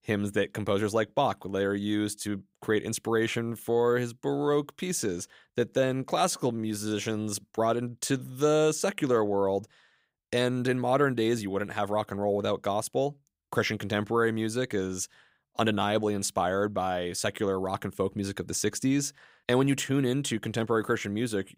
hymns that composers like Bach would later use to create inspiration for his Baroque pieces, that then classical musicians brought into the secular world. And in modern days, you wouldn't have rock and roll without gospel. Christian contemporary music is undeniably inspired by secular rock and folk music of the 60s. And when you tune into contemporary Christian music,